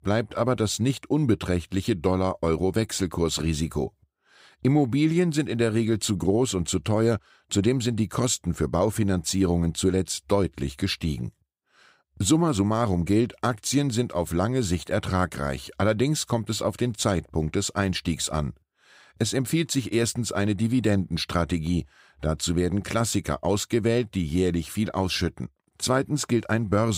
bleibt aber das nicht unbeträchtliche Dollar-Euro Wechselkursrisiko. Immobilien sind in der Regel zu groß und zu teuer, zudem sind die Kosten für Baufinanzierungen zuletzt deutlich gestiegen. Summa summarum gilt, Aktien sind auf lange Sicht ertragreich. Allerdings kommt es auf den Zeitpunkt des Einstiegs an. Es empfiehlt sich erstens eine Dividendenstrategie. Dazu werden Klassiker ausgewählt, die jährlich viel ausschütten. Zweitens gilt ein